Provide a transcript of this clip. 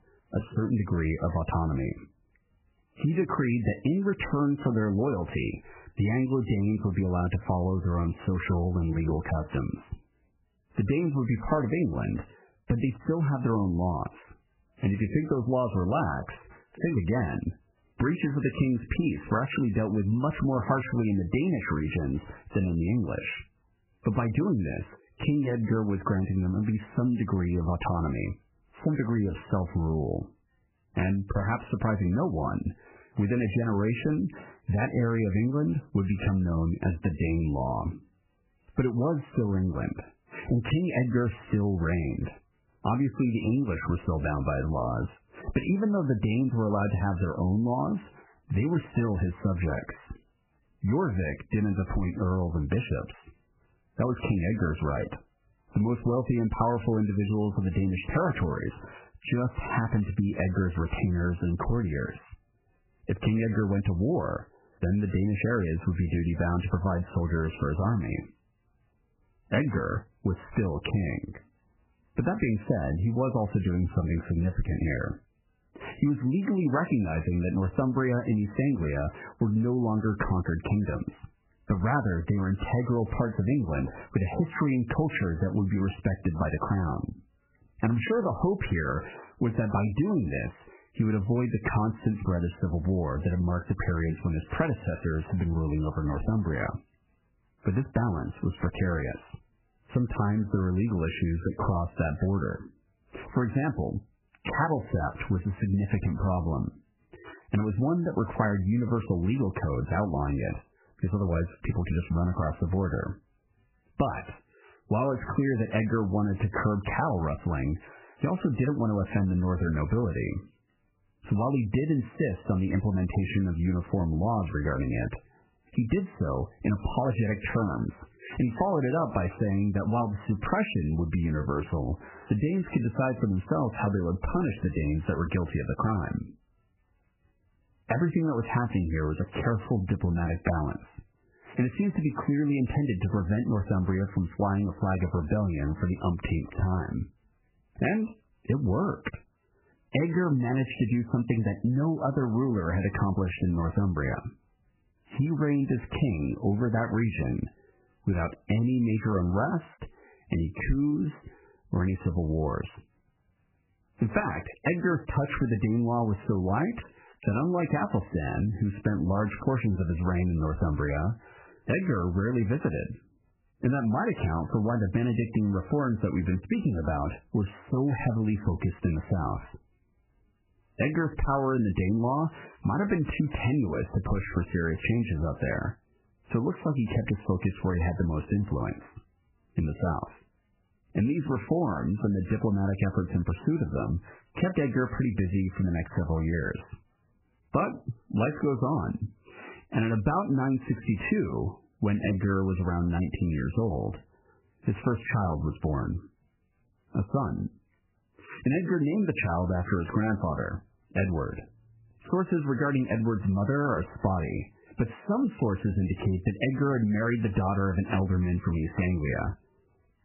A certain degree of autonomy. He decreed that in return for their loyalty, the Anglo Danes would be allowed to follow their own social and legal customs. The Danes would be part of England, but they'd still have their own laws. And if you think those laws were lax, think again. Breaches of the king's peace were actually dealt with much more harshly in the Danish regions than in the English. But by doing this, King Edgar was granting them at least some degree of autonomy. Some degree of self rule. And, perhaps surprising no one, within a generation, that area of England would become known as the Dane Law. But it was still England, and King Edgar still reigned. Obviously, the English were still bound by his laws, but even though the Danes were allowed to have their own laws, they were still his subjects. Jorvik didn't appoint earls and bishops, that was King Edgar's right. The most wealthy and powerful individuals of the Danish territories just happened to be Edgar's retainers and courtiers. If King Edgar went to war, then the Danish areas would be duty bound to provide soldiers for his army. Edgar was still king. But that being said, he was also doing something significant here. He was legally recognizing that Northumbria and East Anglia were no longer conquered kingdoms. But rather, they were integral parts of England with a history and culture that would be respected by the crown. And I'm sure the hope here was that by doing this, he would avoid the constant threat of civil war that had marked the periods when his predecessors had been ruling over Northumbria. But this balance was precarious. Sometimes there were legal issues that crossed that border. For example, cattle theft was a significant problem, and it was one that required universal legal codes outlawing it. Because otherwise, people could just run across the border. But, while it's clear that Edgar wanted to curb cattle rustling, he also didn't want to offend the northern nobility. So, while he did insist on the implementation of uniform laws regarding it, he did so in apologetic terms, and he followed it up by saying that while the suppression would be universal, the Danes could decide for themselves how they would punish the Danes that were guilty of the crime. Everything that was happening here was a careful diplomatic balance, and it seems to be clearly intended to prevent Northumbria from flying a flag of rebellion for the umpteenth time. And it worked. Edgar managed to do something that no other ruler had accomplished in Northumbria he reigned as king over that region without any major unrest, any coups, or any civil wars. In fact, Edgar's touch with the Danelaw was so light. That unlike Athelstan, who spent large portions of his reign in Northumbria, Edgar rarely visited. And that might account for why the Benedictine reforms that we've been speaking about were so heavily focused in the south. Edgar's power in the Danelaw might have been too tenuous to push for serious changes up there. So it looks like he kept his focus where he had the most influence in the south. And these reforms and the diplomatic efforts in pursuit of them kept Edgar pretty busy for the next several years. But life goes on, and at about 962, when Edgar was around nineteen years old, his first child was born. A son. And Edgar named the child after his grandfather, Edward. Sources regarding Edward's mother are spotty, but some sources indicate that Edgar had married the daughter of an elderman from East Anglia,